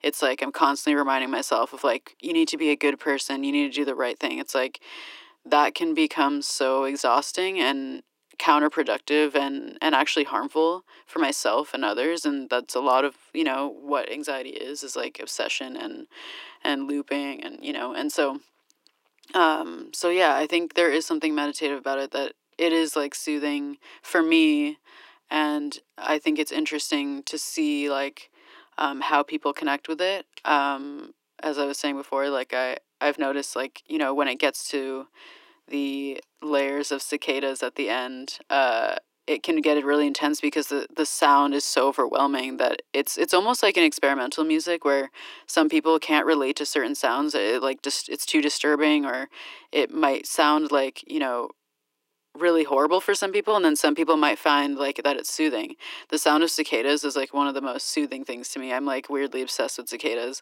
it's like i'm constantly reminding myself of like you need to be a good person you need to do the right thing it's like that can become so exhausting and Counterproductive and and actually harmful for myself and others and that's a lot of you know what anxiety is is like obsession and and looping and you know and so um, so yeah I think there is something meditative about it that it is like soothing for me and I think it's interesting to see like um, how people connect with it um, as I was saying before like I I've noticed like you know when it gets to the layers of cicadas at the end uh, it can get it really intense because the, the sound is so overwhelming that it's it's almost like an experimental music where some people can't relate to certain sounds it, like just it's too disturbing or it might sound like you know, really horrible for some people and then some people might find like that it's soothing the sound of cicadas is like one of the most soothing things to me i'm like weirdly obsessed with cicadas